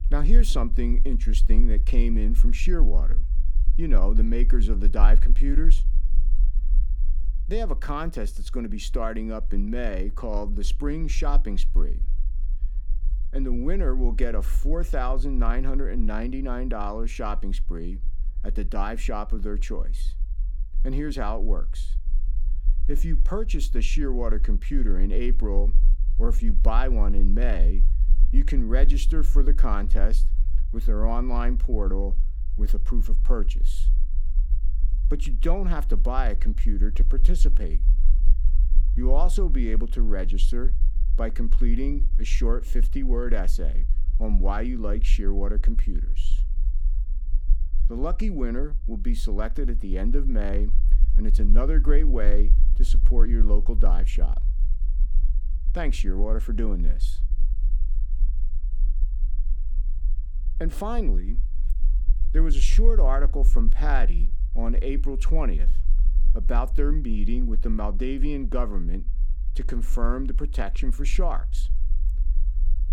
Now, here's something interesting that came in from Shearwater. You know, the makers of the dive computers. They have a contest that's going to be starting up in May called the Spring Shopping Spree. And the winner will get a $4,999 shopping spree at the dive shop of their choice. And here's how it works if you purchase the Shearwater computer in April, or if you buy one in May, you can register for the contest with our online portal with a proof of purchase. But you don't have to buy a computer to participate. You'll also be able to register by completing a short 50-word essay on why you like Shearwater computers. The lucky winner will be selected at the end of May, and it's another great way to support your local dive shop. Thanks Shearwater for doing this. And finally, there was a short article from Patty on April 20th about their meeting with the Moldavian government to confirm the protection for sharks.